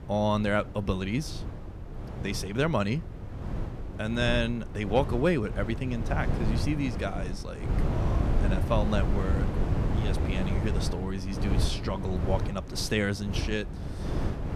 on their abilities, they save their money, and then they walk away with everything intact. Because you see these guys like on NFL Network or ESPN, and you hear the stories, these dudes struggle walking up the stairs and shit. Mm-hmm.